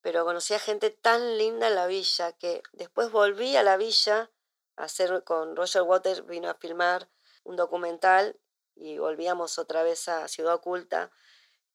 pero conocía gente tan linda en la villa que después volví a la villa a hacer con Roger Waters vino a filmar un documental y volvíamos otra vez a Ciudad Oculta